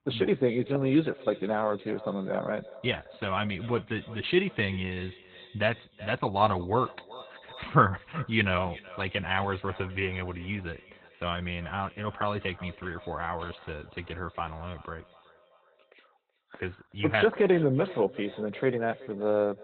the shitty thing is you only use it for like an hour or two or something like that. Right. Yeah. So, I mean, what the, the shitty thing is that's, that's a lot of work for, you know, like an hour's worth of being able to use it. So, I mean, I don't, it'll probably take me three or four hours to, to get her final limit break. Cause you well, it's have just to, getting the mithril piece and then trading that for the,